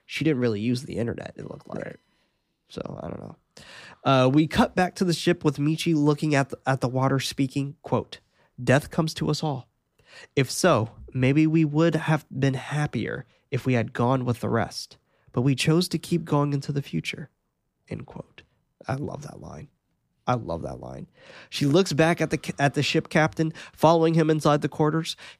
she didn't really use the internet. It looked like. Right. So I don't know. Uh, we cut back to the ship with Michi looking at the, at the water, speaking quote, "Death comes to us all. If so, maybe we would have been happier." If we had gone with the rest, but we chose to keep going into the future. End quote. I love that line. I love that line. She looks back at the at the ship captain, following him inside the quarters.